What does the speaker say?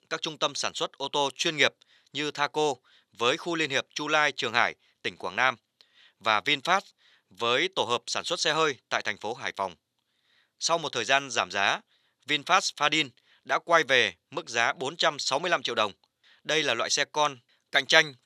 các trung tâm sản xuất ô tô chuyên nghiệp như Thaco với khu liên hiệp Chu Lai Trường Hải, tỉnh Quảng Nam và VinFast với tổ hợp sản xuất xe hơi tại thành phố Hải Phòng. Sau một thời gian giảm giá, VinFast Fadin đã quay về mức giá 465 triệu đồng. Đây là loại xe con cạnh tranh